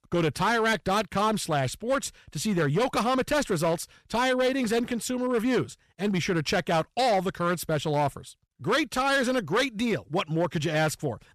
Go to TireRack.com/sports to see their Yokohama test results, tire ratings, and consumer reviews, and be sure to check out all the current special offers. Great tires and a great deal. What more could you ask for?